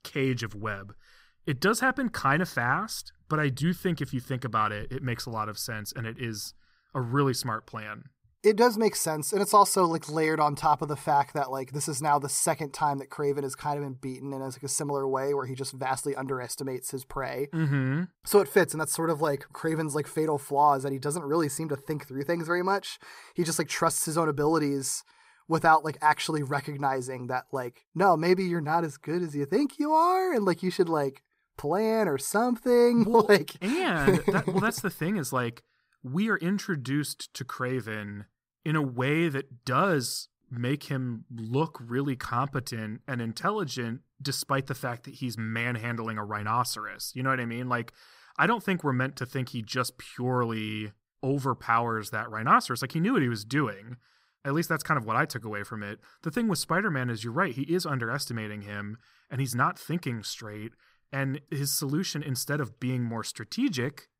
cage of web. It does happen kind of fast, but I do think if you think about it, it makes a lot of sense and it is a really smart plan it does make sense and it's also like layered on top of the fact that like this is now the second time that craven has kind of been beaten in is, like a similar way where he just vastly underestimates his prey mm-hmm. so it fits and that's sort of like craven's like fatal flaw, is that he doesn't really seem to think through things very much he just like trusts his own abilities without like actually recognizing that like no maybe you're not as good as you think you are and like you should like plan or something well, like and that, well, that's the thing is like we are introduced to Craven in a way that does make him look really competent and intelligent, despite the fact that he's manhandling a rhinoceros. You know what I mean? Like, I don't think we're meant to think he just purely overpowers that rhinoceros. Like, he knew what he was doing. At least that's kind of what I took away from it. The thing with Spider Man is you're right, he is underestimating him and he's not thinking straight. And his solution, instead of being more strategic,